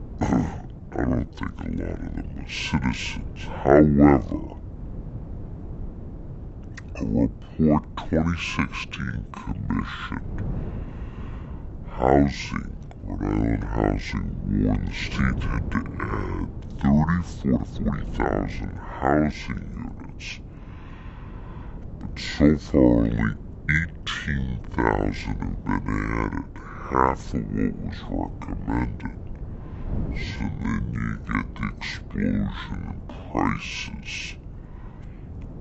I don't think a lot of them are citizens. However, a report 2016 commissioned, housing, Rhode Island housing, warned the state had to add 34 to 40 thousand housing units, but so far only 18 thousand have been added, half of what was recommended. So then you get the explosion in prices.